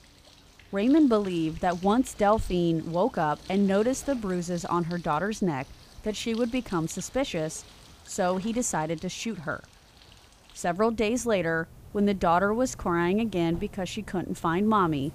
Raymond believed that once Delphine woke up and noticed the bruises on her daughter's neck that she would become suspicious so he decided to shoot her. Several days later when the daughter was crying again because she couldn't find Mommy